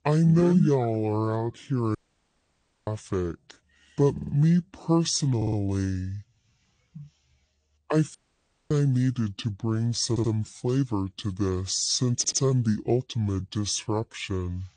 I know y'all are out here in traffic, but me personally. I feel I needed to bring some flavor to this since I'm the ultimate disruption.